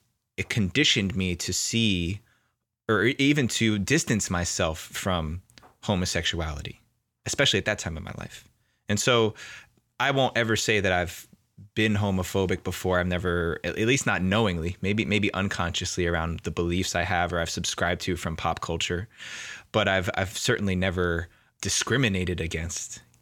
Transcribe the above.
it conditioned me to see or even to distance myself from homosexuality especially at that time in my life. And so I won't ever say that I've been homophobic before I've never at least not knowingly maybe maybe unconsciously around the beliefs I have or I've subscribed to from pop culture but I've I've certainly never discriminated against